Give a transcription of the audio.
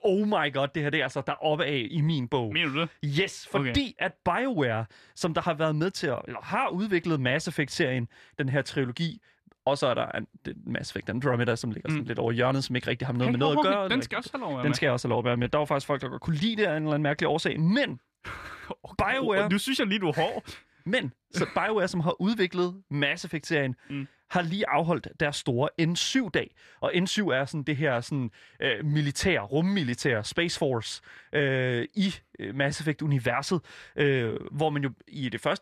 oh my god, det her det er altså der oppe af i min bog. Mener du Yes, okay. fordi at Bioware, som der har været med til at... Eller har udviklet Mass Effect-serien, den her trilogi, og så er der en, masse fægt Andromeda, som ligger mm. sådan lidt over hjørnet, som ikke rigtig har noget hey, med oh, noget at gøre. Den skal ikke, også have lov at være den med. Den skal jeg også have lov at være med. Der var faktisk folk, der kunne lide det af en eller anden mærkelig årsag. Men nu synes jeg lige, du er hård. Men så Bioware, som har udviklet Mass effect serien mm. har lige afholdt deres store N7-dag. Og N7 er sådan det her sådan, militær, rummilitær, Space Force øh, i Mass Effect-universet, øh, hvor man jo i det